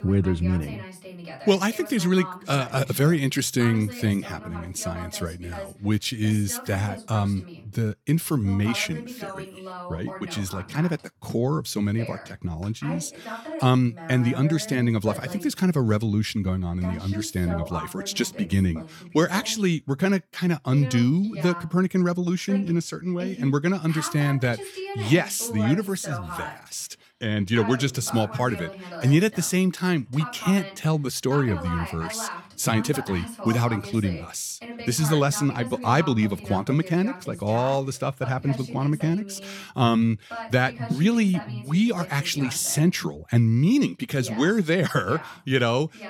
where there's meaning? Well, I think there's really uh, a very interesting thing happening in science right now, which is that um, the information theory right which is like kind of at the core of so many of our technologies um, and the understanding of life i think there's kind of a revolution going on in the understanding of life where it's just beginning where actually we're kind of kind of undo the copernican revolution in a certain way and we're going to understand that yes the universe is vast and you know we're just a small part of it and yet at the same time we can't tell the story of the universe scientifically without including us this is the lesson I, I believe of quantum mechanics like all the stuff that happens with quantum mechanics um, that really we are actually central and meaning because we're there you know